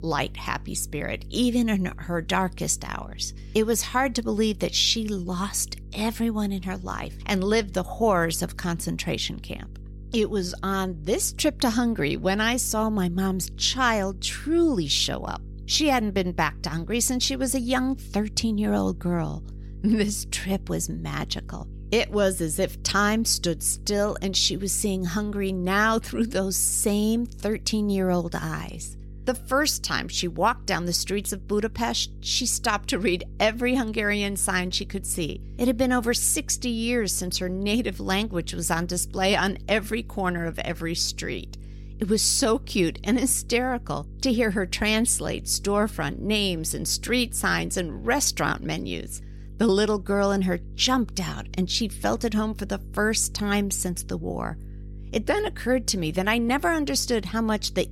light, happy spirit, even in her darkest hours. It was hard to believe that she lost everyone in her life and lived the horrors of concentration camp. It was on this trip to Hungary when I saw my mom's child truly show up. She hadn't been back to Hungary since she was a young 13 year old girl. This trip was magical. It was as if time stood still and she was seeing Hungary now through those same thirteen year old eyes. The first time she walked down the streets of Budapest, she stopped to read every Hungarian sign she could see. It had been over sixty years since her native language was on display on every corner of every street. It was so cute and hysterical to hear her translate storefront names and street signs and restaurant menus. The little girl in her jumped out, and she felt at home for the first time since the war. It then occurred to me that I never understood how much the